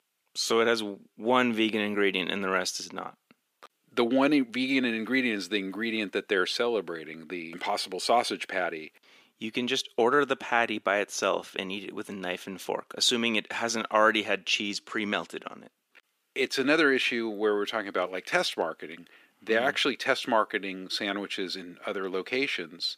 So it has one vegan ingredient and the rest is not. The one vegan ingredient is the ingredient that they're celebrating the impossible sausage patty. You can just order the patty by itself and eat it with a knife and fork, assuming it hasn't already had cheese pre melted on it. It's another issue where we're talking about like test marketing. They're mm. actually test marketing sandwiches in other locations